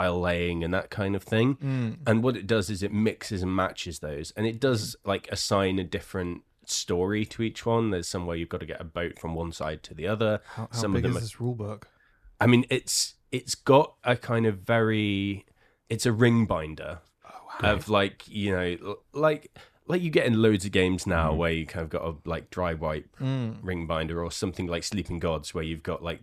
laying and that kind of thing mm. and what it does is it mixes and matches those and it does mm. like assign a different story to each one there's somewhere you've got to get a boat from one side to the other how, how some big of is are, this rule book i mean it's it's got a kind of very it's a ring binder oh, wow. of like you know like like you get in loads of games now mm-hmm. where you kind of got a like dry wipe mm. ring binder or something like Sleeping Gods where you've got